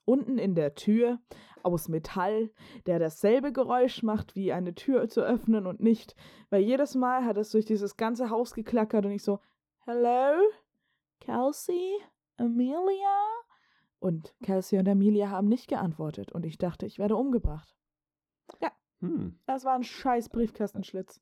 unten in der Tür aus Metall, der dasselbe Geräusch macht, wie eine Tür zu öffnen und nicht, weil jedes Mal hat es durch dieses ganze Haus geklackert und ich so: Hello, Kelsey, Amelia? Und Kelsey und Amelia haben nicht geantwortet und ich dachte, ich werde umgebracht. Ja. Hm. Das war ein scheiß Briefkastenschlitz.